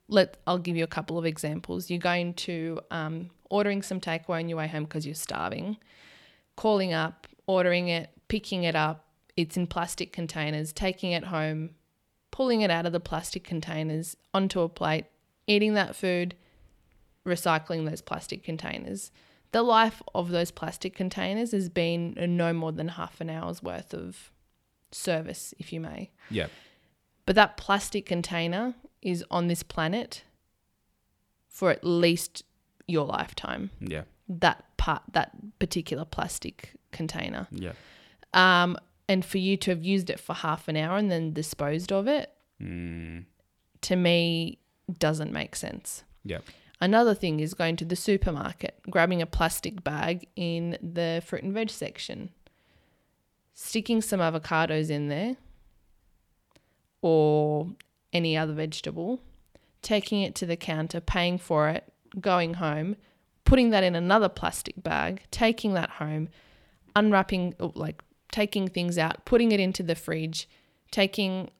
let. I'll give you a couple of examples. You're going to um, ordering some takeaway on your way home because you're starving. Calling up, ordering it, picking it up. It's in plastic containers. Taking it home, pulling it out of the plastic containers onto a plate, eating that food, recycling those plastic containers. The life of those plastic containers has been no more than half an hour's worth of service, if you may. Yeah. But that plastic container is on this planet for at least your lifetime. Yeah. That part, that particular plastic container. Yeah. Um, and for you to have used it for half an hour and then disposed of it, mm. to me, doesn't make sense. Yeah. Another thing is going to the supermarket, grabbing a plastic bag in the fruit and veg section, sticking some avocados in there or any other vegetable, taking it to the counter, paying for it, going home, putting that in another plastic bag, taking that home, unwrapping, like taking things out, putting it into the fridge, taking